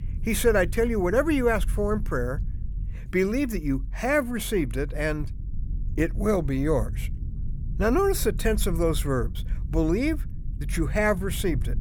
He said, "I tell you, whatever you ask for in prayer, believe that you have received it and it will be yours." Now notice the tense of those verbs. Believe that you have received it,